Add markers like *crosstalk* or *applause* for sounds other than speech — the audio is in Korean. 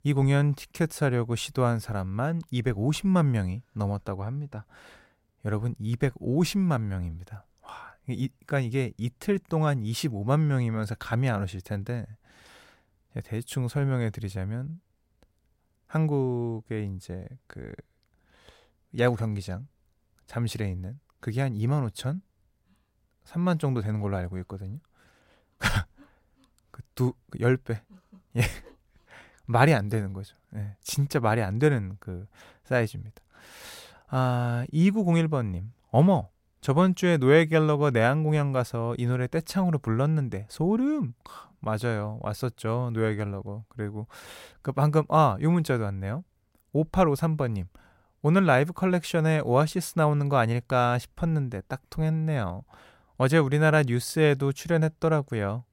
이 공연 티켓 사려고 시도한 사람만 250만 명이 넘었다고 합니다. 여러분, 250만 명입니다. 와, 그러 그러니까 이게 이틀 동안 25만 명이면서 감이 안 오실 텐데 대충 설명해드리자면 한국에 이제 그 야구 경기장 잠실에 있는 그게 한 2만 5천, 3만 정도 되는 걸로 알고 있거든요. *laughs* 두, 열 배. *laughs* 예. 말이 안 되는 거죠. 예. 진짜 말이 안 되는 그 사이즈입니다. 아, 2901번님. 어머! 저번 주에 노예 갤러거내한공연 가서 이 노래 떼창으로 불렀는데 소름! 맞아요. 왔었죠. 노예 갤러거 그리고 그 방금, 아, 요 문자도 왔네요. 5853번님. 오늘 라이브 컬렉션에 오아시스 나오는 거 아닐까 싶었는데 딱 통했네요. 어제 우리나라 뉴스에도 출연했더라고요.